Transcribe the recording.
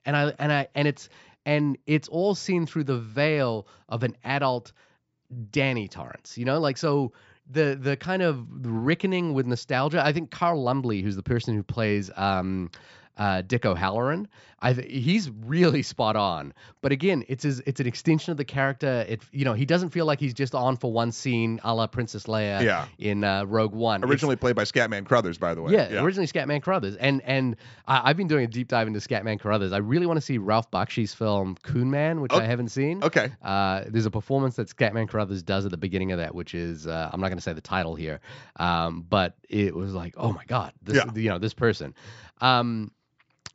and i and i and it's and it's all seen through the veil of an adult Danny Torrance, you know, like so the the kind of the reckoning with nostalgia. I think Carl Lumbly, who's the person who plays um, uh, Dick O'Halloran. I th- he's really spot on, but again, it's his, it's an extension of the character. It you know he doesn't feel like he's just on for one scene, a la Princess Leia. Yeah. In uh, Rogue One, originally it's, played by Scatman Crothers, by the way. Yeah. yeah. Originally Scatman Crothers, and and I, I've been doing a deep dive into Scatman Crothers. I really want to see Ralph Bakshi's film Coon Man, which okay. I haven't seen. Okay. Uh, there's a performance that Scatman Crothers does at the beginning of that, which is uh, I'm not going to say the title here, um, but it was like oh my god, this, yeah. you know this person. Um,